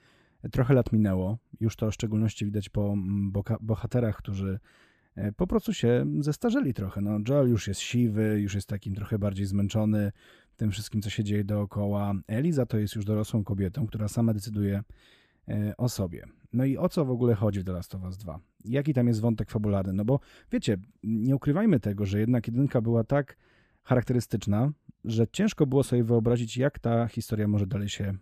Trochę lat minęło, już to w szczególności widać po bohaterach, którzy po prostu się zestarzyli trochę. No, Joel już jest siwy, już jest takim trochę bardziej zmęczony tym wszystkim, co się dzieje dookoła. Eliza to jest już dorosłą kobietą, która sama decyduje o sobie. No i o co w ogóle chodzi w The Last of Us 2? Jaki tam jest wątek fabularny? No bo wiecie, nie ukrywajmy tego, że jednak jedynka była tak charakterystyczna, że ciężko było sobie wyobrazić jak ta historia może dalej się